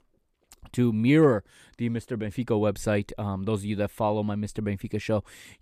To mirror the Mr. Benfica website. Um, those of you that follow my Mr. Benfica show,